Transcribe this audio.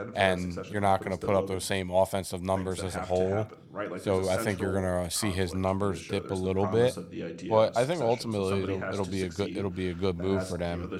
and you're not going to put up those same offensive numbers as a whole. So I think you're going to see his numbers dip a little bit, but I think ultimately it'll, it'll be a good it'll be a good move for them.